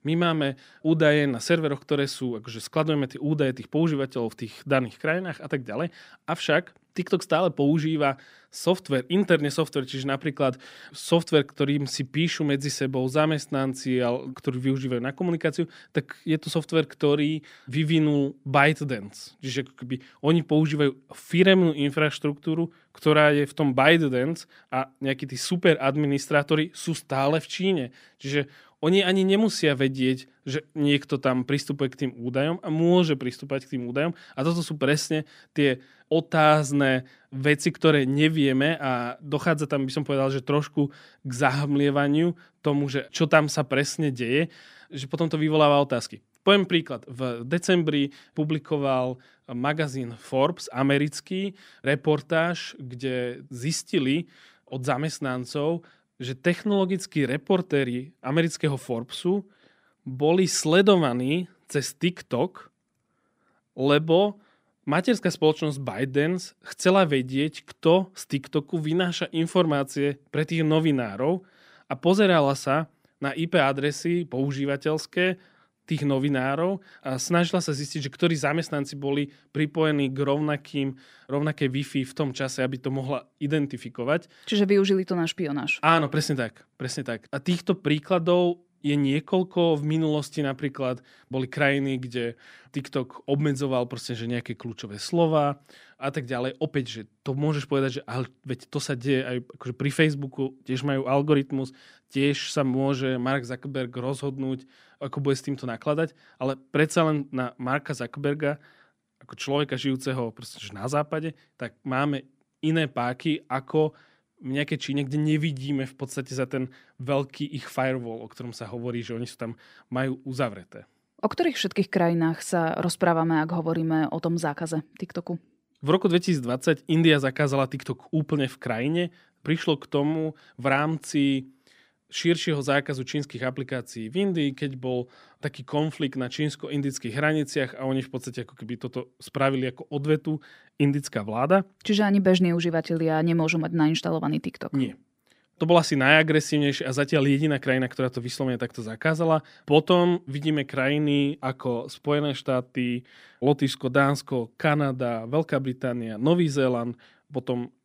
my máme údaje na serveroch, ktoré sú, akože skladujeme tie údaje tých používateľov v tých daných krajinách a tak ďalej, avšak TikTok stále používa software, interné software, čiže napríklad software, ktorým si píšu medzi sebou zamestnanci, ktorí využívajú na komunikáciu, tak je to software, ktorý vyvinul ByteDance. Čiže oni používajú firemnú infraštruktúru ktorá je v tom by the dance a nejakí tí super administrátori sú stále v Číne. Čiže oni ani nemusia vedieť, že niekto tam pristupuje k tým údajom a môže pristúpať k tým údajom. A toto sú presne tie otázne veci, ktoré nevieme a dochádza tam, by som povedal, že trošku k zahmlievaniu tomu, že čo tam sa presne deje, že potom to vyvoláva otázky. Pôim príklad, v decembri publikoval magazín Forbes americký reportáž, kde zistili od zamestnancov, že technologickí reportéri amerického Forbesu boli sledovaní cez TikTok, lebo materská spoločnosť Bidens chcela vedieť, kto z TikToku vynáša informácie pre tých novinárov a pozerala sa na IP adresy používateľské tých novinárov a snažila sa zistiť, že ktorí zamestnanci boli pripojení k rovnakým, rovnaké Wi-Fi v tom čase, aby to mohla identifikovať. Čiže využili to na špionáž. Áno, presne tak, presne tak. A týchto príkladov je niekoľko. V minulosti napríklad boli krajiny, kde TikTok obmedzoval proste, že nejaké kľúčové slova a tak ďalej. Opäť, že to môžeš povedať, že ale, to sa deje aj akože pri Facebooku, tiež majú algoritmus, tiež sa môže Mark Zuckerberg rozhodnúť, ako bude s týmto nakladať, ale predsa len na Marka Zuckerberga, ako človeka žijúceho proste, že na západe, tak máme iné páky, ako Nejaké či niekde nevidíme v podstate za ten veľký ich firewall, o ktorom sa hovorí, že oni sú tam majú uzavreté. O ktorých všetkých krajinách sa rozprávame, ak hovoríme o tom zákaze TikToku? V roku 2020 India zakázala TikTok úplne v krajine. Prišlo k tomu v rámci širšieho zákazu čínskych aplikácií v Indii, keď bol taký konflikt na čínsko-indických hraniciach a oni v podstate ako keby toto spravili ako odvetu indická vláda. Čiže ani bežní užívateľia nemôžu mať nainštalovaný TikTok? Nie. To bola asi najagresívnejšia a zatiaľ jediná krajina, ktorá to vyslovene takto zakázala. Potom vidíme krajiny ako Spojené štáty, Lotyšsko, Dánsko, Kanada, Veľká Británia, Nový Zéland, potom